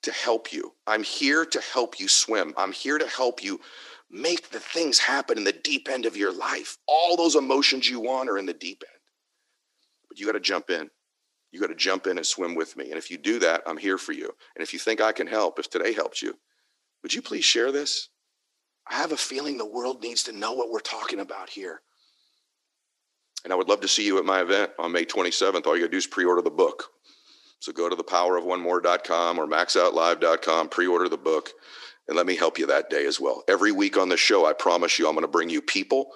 to help you. I'm here to help you swim. I'm here to help you. Make the things happen in the deep end of your life. All those emotions you want are in the deep end. But you got to jump in. You got to jump in and swim with me. And if you do that, I'm here for you. And if you think I can help, if today helps you, would you please share this? I have a feeling the world needs to know what we're talking about here. And I would love to see you at my event on May 27th. All you gotta do is pre-order the book. So go to thepowerofone.more.com one morecom or maxoutlive.com, pre-order the book. And let me help you that day as well. Every week on the show, I promise you, I'm going to bring you people